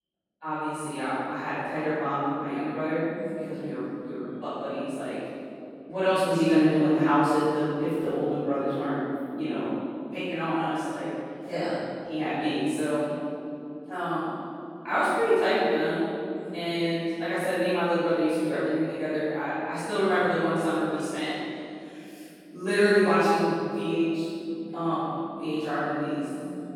obviously I, I had a tighter bond with my younger brother mm-hmm. because we were we were butt buddies. Like, what else was he gonna do in the house if the if the older brothers weren't you know picking on us? Like, yeah, he had me. So, um, I was pretty tight with them. Mm-hmm. And like I said, me and my little brother used to do everything together. I I still remember the one summer we spent literally watching VH, um, VHR movies.